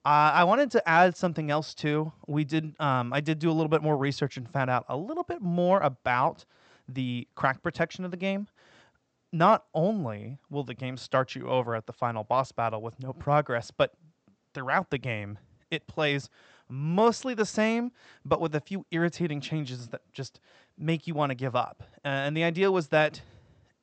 Uh, I wanted to add something else too. We did. Um, I did do a little bit more research and found out a little bit more about. The crack protection of the game, not only will the game start you over at the final boss battle with no progress, but throughout the game, it plays mostly the same, but with a few irritating changes that just make you want to give up. And the idea was that